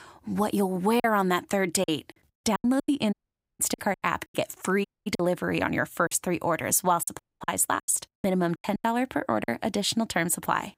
what you'll wear on that third date. Download the Instacart app to get free delivery on your first three orders while supplies last. Minimum $10 per order, additional term supply.